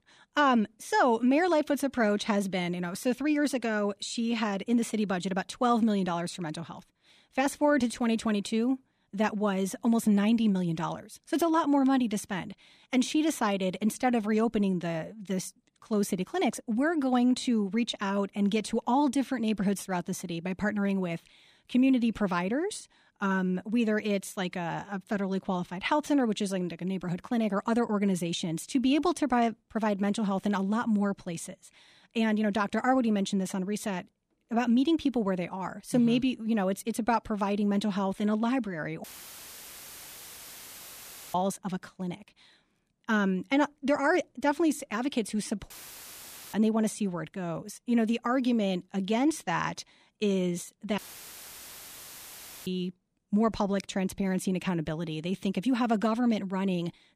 Um, so, Mayor Lightfoot's approach has been you know, so three years ago, she had in the city budget about $12 million for mental health. Fast forward to 2022, that was almost $90 million. So, it's a lot more money to spend. And she decided instead of reopening the, this, Closed city clinics, we're going to reach out and get to all different neighborhoods throughout the city by partnering with community providers, whether um, it's like a, a federally qualified health center, which is like a neighborhood clinic or other organizations, to be able to buy, provide mental health in a lot more places. And you know, Dr. Arwoody mentioned this on reset about meeting people where they are. So mm-hmm. maybe, you know, it's it's about providing mental health in a library walls of a clinic. Um, and there are definitely advocates who support and they want to see where it goes. You know, the argument against that is that see more public transparency and accountability. They think if you have a government running